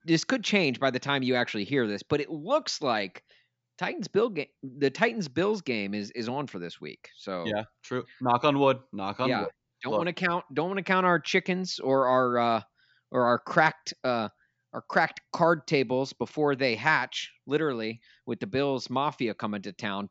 this could change by the time you actually hear this, but it looks like Titans Bill Ga- the Titans Bills game is is on for this week. So yeah, true. Knock on wood, knock on yeah. wood. Don't want to count don't want to count our chickens or our uh, or our cracked uh our cracked card tables before they hatch. Literally, with the Bills Mafia coming to town,